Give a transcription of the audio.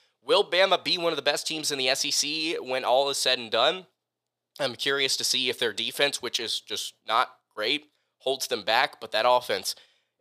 Will Bama be one of the best teams in the SEC when all is said and done? I'm curious to see if their defense, which is just not great, holds them back, but that offense,